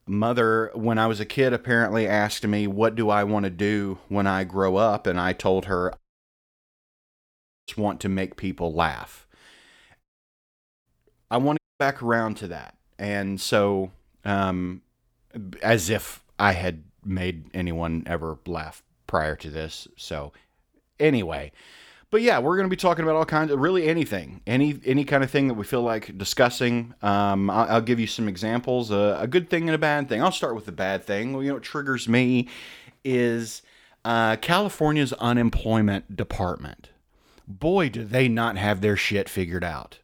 Mother, when I was a kid, apparently asked me, What do I want to do when I grow up? And I told her, just want to make people laugh. I want to back around to that. And so, um, as if I had made anyone ever laugh prior to this. So, anyway. But yeah, we're going to be talking about all kinds of really anything, any any kind of thing that we feel like discussing. Um, I'll, I'll give you some examples: uh, a good thing and a bad thing. I'll start with the bad thing. Well, you know, what triggers me is uh, California's unemployment department. Boy, do they not have their shit figured out?